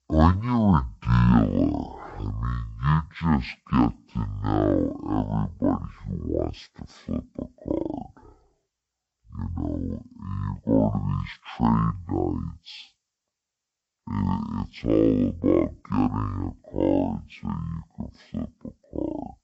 when you're a dealer I mean you just get to know everybody who wants to flip a card you know you go to these trade nights it's all about getting a card so you can flip a card.